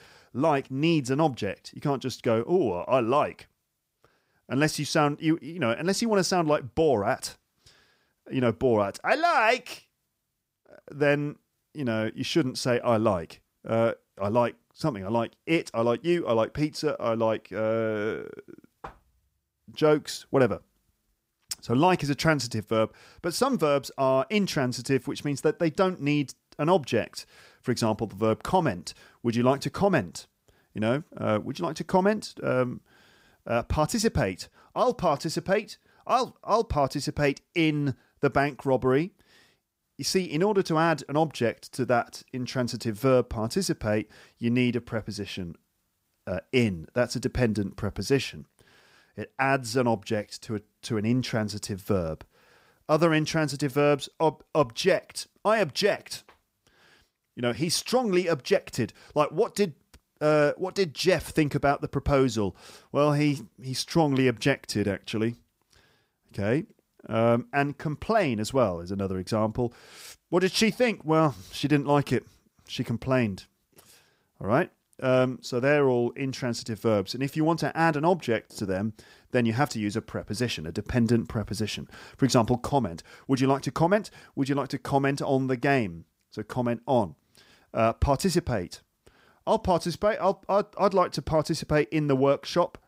like needs an object. You can't just go oh I like unless you sound you you know unless you want to sound like Borat. You know, Borat. I like. Then you know you shouldn't say I like. Uh, I like something. I like it. I like you. I like pizza. I like uh, jokes. Whatever. So, like is a transitive verb, but some verbs are intransitive, which means that they don't need an object. For example, the verb comment. Would you like to comment? You know, uh, would you like to comment? Um, uh, participate. I'll participate. I'll I'll participate in the bank robbery you see in order to add an object to that intransitive verb participate you need a preposition uh, in that's a dependent preposition it adds an object to a, to an intransitive verb other intransitive verbs ob- object i object you know he strongly objected like what did uh, what did jeff think about the proposal well he, he strongly objected actually okay um, and complain as well is another example. What did she think? Well, she didn't like it. She complained. All right. Um, so they're all intransitive verbs. And if you want to add an object to them, then you have to use a preposition, a dependent preposition. For example, comment. Would you like to comment? Would you like to comment on the game? So comment on. Uh, participate. I'll participate. I'll, I'd, I'd like to participate in the workshop.